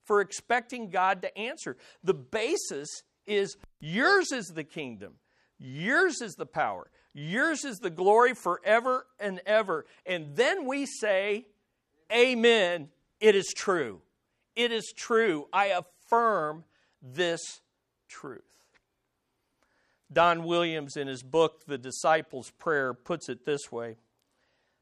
for expecting God to answer? The basis is yours is the kingdom. Yours is the power. Yours is the glory forever and ever. And then we say, Amen. It is true. It is true. I affirm this truth. Don Williams, in his book, The Disciples' Prayer, puts it this way